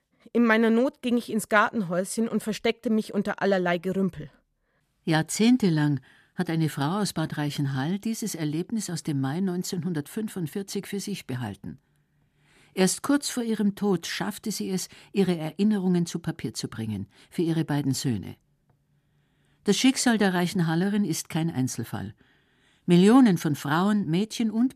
In meiner Not ging ich ins Gartenhäuschen und versteckte mich unter allerlei Gerümpel. Jahrzehntelang. Hat eine Frau aus Bad Reichenhall dieses Erlebnis aus dem Mai 1945 für sich behalten? Erst kurz vor ihrem Tod schaffte sie es, ihre Erinnerungen zu Papier zu bringen, für ihre beiden Söhne. Das Schicksal der Reichenhallerin ist kein Einzelfall. Millionen von Frauen, Mädchen und